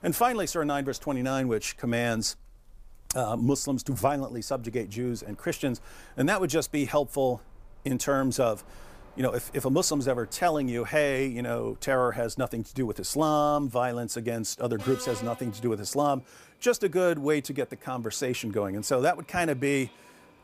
And finally, Surah 9, verse 29, which commands uh, Muslims to violently subjugate Jews and Christians. And that would just be helpful in terms of, you know, if, if a Muslim's ever telling you, hey, you know, terror has nothing to do with Islam, violence against other groups has nothing to do with Islam, just a good way to get the conversation going. And so that would kind of be